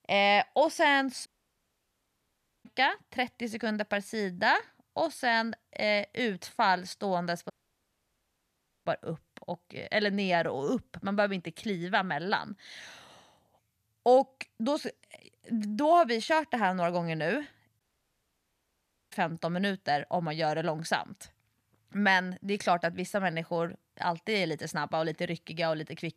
Eh, och sen så sidoplanka, 30 sekunder per sida och sen eh, utfall ståendes på jobbar upp och, eller ner och upp, man behöver inte kliva mellan. Och då, då har vi kört det här några gånger nu. 15 minuter om man gör det långsamt. Men det är klart att vissa människor alltid är lite snabba och lite ryckiga och lite